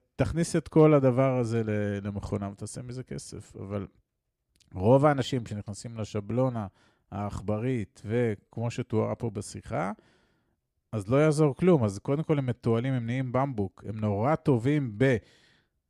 תכניס את כל הדבר הזה למכונה ותעשה מזה כסף, אבל רוב האנשים שנכנסים לשבלונה העכברית, וכמו שתואר פה בשיחה, אז לא יעזור כלום. אז קודם כל הם מתועלים, הם נהיים במבוק, הם נורא טובים ב...